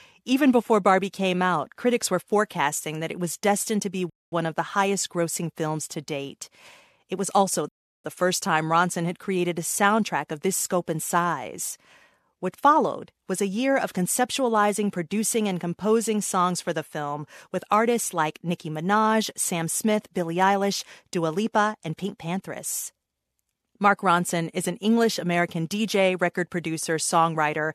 Even before Barbie came out, critics were forecasting that it was destined to be one of the highest grossing films to date. It was also the first time Ronson had created a soundtrack of this scope and size. What followed was a year of conceptualizing, producing, and composing songs for the film with artists like Nicki Minaj, Sam Smith, Billie Eilish, Dua Lipa, and Pink Panthers. Mark Ronson is an English American DJ, record producer, songwriter,